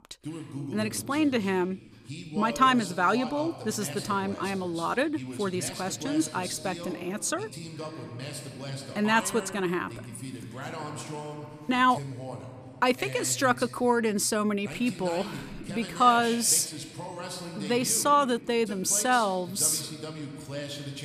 And then explained to him, My time is valuable. This is the time I am allotted for these questions. I expect an answer. And that's what's going to happen. Now, I think it struck a chord in so many people because they saw that they themselves.